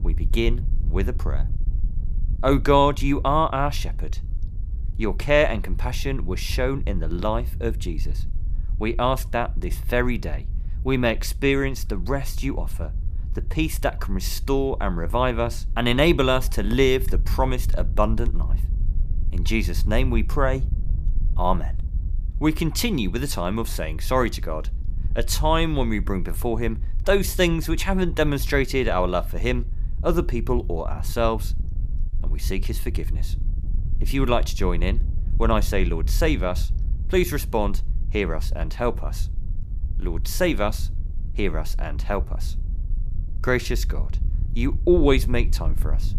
We begin with a prayer o oh god you are our shepherd your care and compassion were shown in the life of jesus we ask that this very day we may experience the rest you offer the peace that can restore and revive us and enable us to live the promised abundant life. in jesus name we pray amen we continue with a time of saying sorry to god a time when we bring before him those things which haven't demonstrated our love for him other people or ourselves. And we seek his forgiveness. If you would like to join in, when I say, Lord, save us, please respond, Hear us and help us. Lord, save us, hear us and help us. Gracious God, you always make time for us.